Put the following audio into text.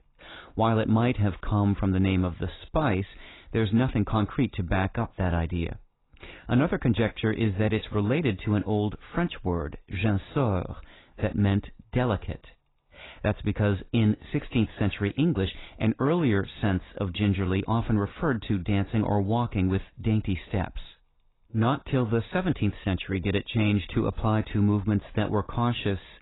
while it might have come from the name of the spice there's nothing concrete to back up that idea another conjecture is that it's related to an old french word gensor that meant delicate that's because in 16th century english an earlier sense of gingerly often referred to dancing or walking with dainty steps not till the 17th century did it change to apply to movements that were cautious